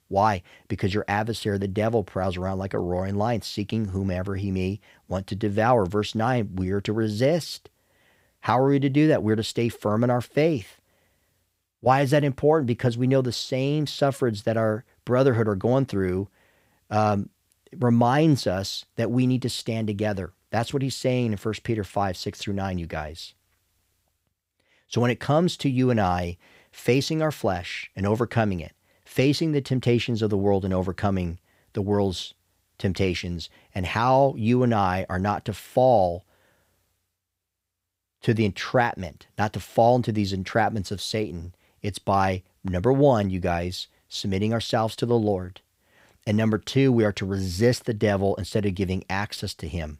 Why? Because your adversary, the devil, prowls around like a roaring lion, seeking whomever he may want to devour. Verse nine, we are to resist. How are we to do that? We're to stay firm in our faith. Why is that important? Because we know the same suffrage that our brotherhood are going through um, reminds us that we need to stand together. That's what he's saying in 1 Peter 5, 6 through 9, you guys. So when it comes to you and I facing our flesh and overcoming it, facing the temptations of the world and overcoming the world's temptations, and how you and I are not to fall to the entrapment, not to fall into these entrapments of Satan. It's by number 1 you guys submitting ourselves to the Lord. And number 2 we are to resist the devil instead of giving access to him.